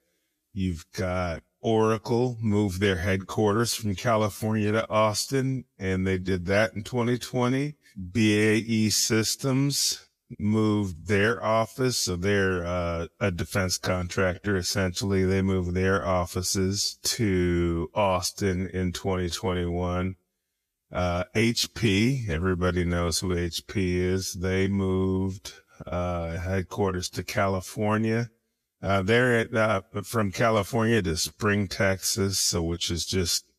You've got Oracle moved their headquarters from California to Austin and they did that in 2020. BAE Systems moved their office so they're uh, a defense contractor essentially they moved their offices to Austin in 2021. Uh, HP, everybody knows who HP is. they moved uh, headquarters to California. Uh, they're at, uh, from California to Spring, Texas, so which is just